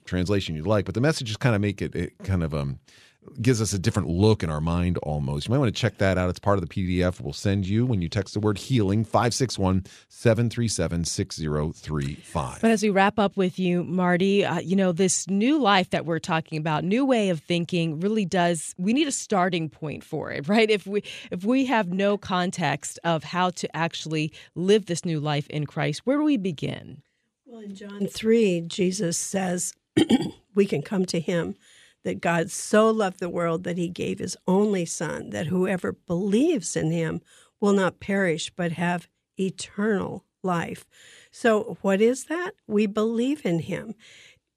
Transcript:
translation you'd like, but the messages kind of make it it kind of um gives us a different look in our mind almost. You might want to check that out. It's part of the PDF we'll send you when you text the word healing 561-737-6035. But as we wrap up with you Marty, uh, you know this new life that we're talking about, new way of thinking really does we need a starting point for it, right? If we if we have no context of how to actually live this new life in Christ, where do we begin? Well, in John 3, Jesus says we can come to him. That God so loved the world that he gave his only son, that whoever believes in him will not perish, but have eternal life. So, what is that? We believe in him.